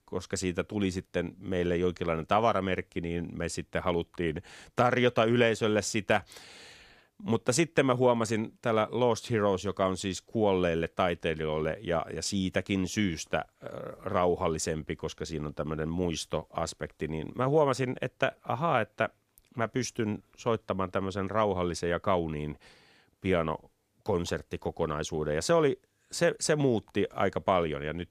koska siitä tuli sitten meille jonkinlainen tavaramerkki, niin me sitten haluttiin tarjota yleisölle sitä. Mutta sitten mä huomasin täällä Lost Heroes, joka on siis kuolleelle taiteilijalle ja, ja siitäkin syystä rauhallisempi, koska siinä on tämmöinen muistoaspekti, niin mä huomasin, että ahaa, että mä pystyn soittamaan tämmöisen rauhallisen ja kauniin pianokonserttikokonaisuuden. Ja se, oli, se, se, muutti aika paljon. Ja